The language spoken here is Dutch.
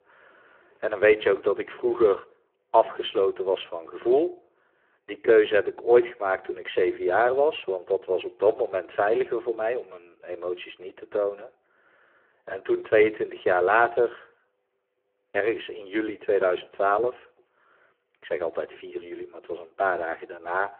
En dan weet je ook dat ik vroeger afgesloten was van gevoel. Die keuze heb ik ooit gemaakt toen ik zeven jaar was, want dat was op dat moment veiliger voor mij om mijn emoties niet te tonen. En toen, 22 jaar later, ergens in juli 2012, ik zeg altijd 4 juli, maar het was een paar dagen daarna.